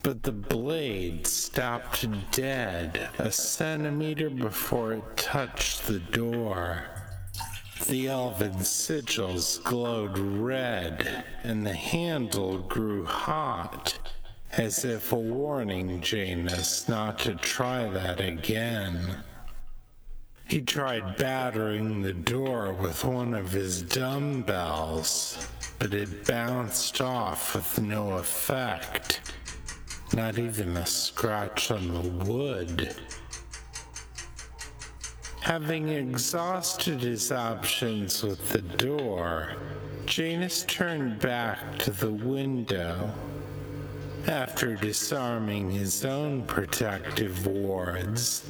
but the blade stopped dead a centimeter before it touched the door. The elven sigils glowed red, and the handle grew hot, as if a warning Janus not to try that again. He tried battering the door with one of his dumbbells, but it bounced off with no effect, not even a scratch on the wood. Having exhausted his options with the door, Janus turned back to the window. After disarming his own protective wards,